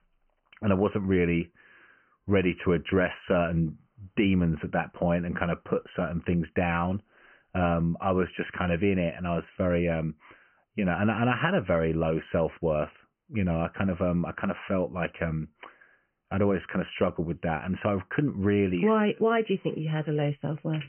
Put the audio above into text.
and i wasn't really ready to address certain Demons at that point, and kind of put certain things down. Um, I was just kind of in it, and I was very, um, you know, and and I had a very low self worth. You know, I kind of um I kind of felt like um I'd always kind of struggled with that, and so I couldn't really. Why Why do you think you had a low self worth?